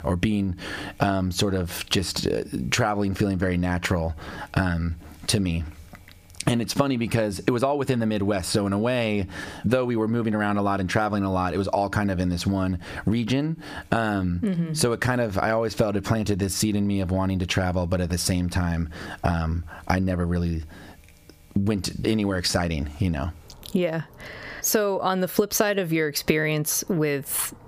or being um, sort of just traveling, feeling very natural um, to me and it's funny because it was all within the midwest so in a way though we were moving around a lot and traveling a lot it was all kind of in this one region um, mm-hmm. so it kind of i always felt it planted this seed in me of wanting to travel but at the same time um, i never really went anywhere exciting you know yeah so on the flip side of your experience with